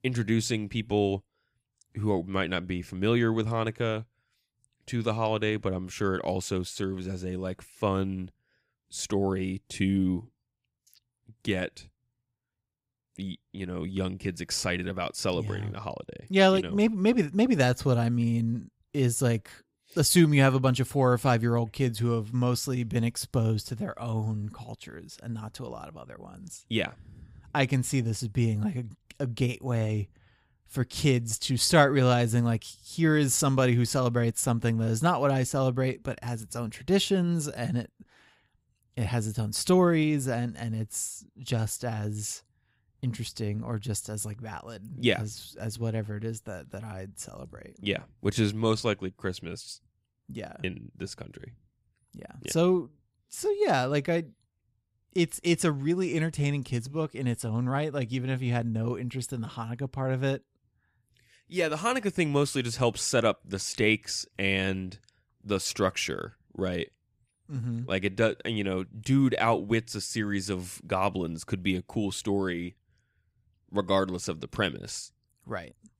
introducing people. Who might not be familiar with Hanukkah to the holiday, but I'm sure it also serves as a like fun story to get the you know young kids excited about celebrating yeah. the holiday, yeah, like you know? maybe maybe maybe that's what I mean is like assume you have a bunch of four or five year old kids who have mostly been exposed to their own cultures and not to a lot of other ones, yeah, I can see this as being like a a gateway. For kids to start realizing like here is somebody who celebrates something that is not what I celebrate but has its own traditions, and it it has its own stories and and it's just as interesting or just as like valid yeah. as as whatever it is that that I'd celebrate, yeah, which is most likely Christmas, yeah, in this country, yeah. yeah so so yeah, like i it's it's a really entertaining kid's book in its own right, like even if you had no interest in the Hanukkah part of it. Yeah, the Hanukkah thing mostly just helps set up the stakes and the structure, right? Mm-hmm. Like it does, you know. Dude outwits a series of goblins could be a cool story, regardless of the premise, right?